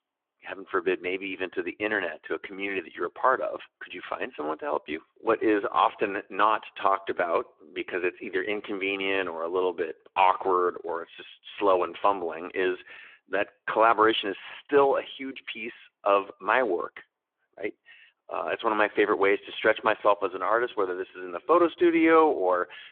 Heaven forbid, maybe even to the internet, to a community that you're a part of, could you find someone to help you? What is often not talked about because it's either inconvenient or a little bit awkward or it's just slow and fumbling is that collaboration is still a huge piece of my work, right? Uh, it's one of my favorite ways to stretch myself as an artist, whether this is in the photo studio or